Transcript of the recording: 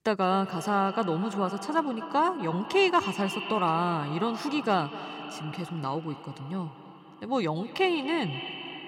가사가 너무 좋아서 찾아보니까 영케이가 가사를 썼더라 이런 후기가 지금 계속 나오고 있거든요 뭐 영케이는